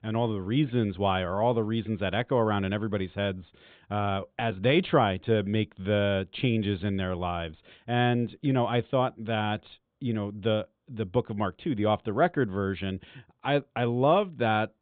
And all the reasons why are all the reasons that echo around in everybody's heads uh, as they try to make the changes in their lives. And, you know, I thought that you know, the, the book of Mark two, the off the record version. I, I love that